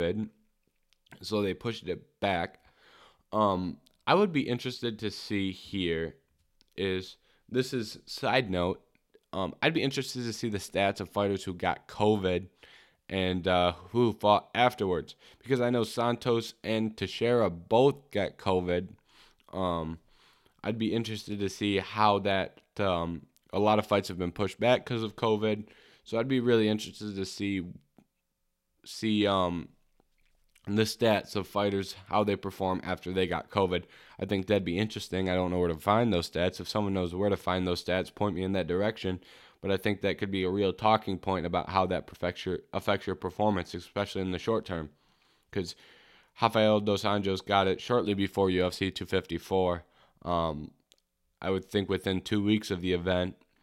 so they pushed it back um i would be interested to see here is this is side note um i'd be interested to see the stats of fighters who got covid and uh who fought afterwards because i know santos and tashera both got covid um i'd be interested to see how that um a lot of fights have been pushed back because of covid so i'd be really interested to see see um the stats of fighters, how they perform after they got COVID. I think that'd be interesting. I don't know where to find those stats. If someone knows where to find those stats, point me in that direction. But I think that could be a real talking point about how that your, affects your performance, especially in the short term. Because Rafael dos Anjos got it shortly before UFC two fifty four. Um, I would think within two weeks of the event,